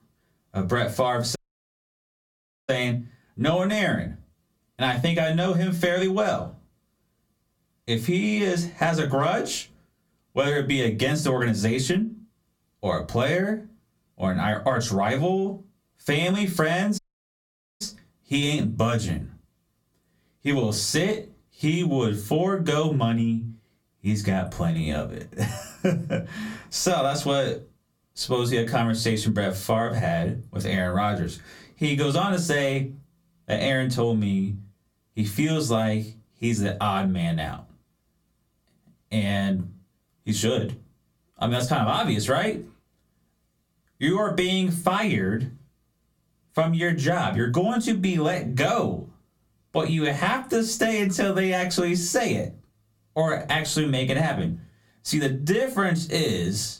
of Brett Favre saying, Knowing Aaron, and I think I know him fairly well, if he is, has a grudge, whether it be against the organization, or a player, or an arch rival, Family, friends, he ain't budging. He will sit. He would forego money. He's got plenty of it. so that's what suppose he had conversation. Brett Favre had with Aaron Rodgers. He goes on to say that Aaron told me he feels like he's the odd man out, and he should. I mean, that's kind of obvious, right? You are being fired. From your job. You're going to be let go. But you have to stay until they actually say it. Or actually make it happen. See the difference is.